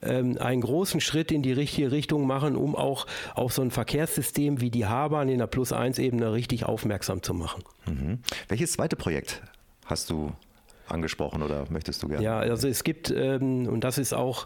einen großen Schritt in die richtige Richtung machen, um auch auf so ein Verkehrssystem wie die h in der Plus-1-Ebene richtig aufmerksam zu machen. Mhm. Welches zweite Projekt hast du angesprochen oder möchtest du gerne? Ja, also es gibt, ähm, und das ist auch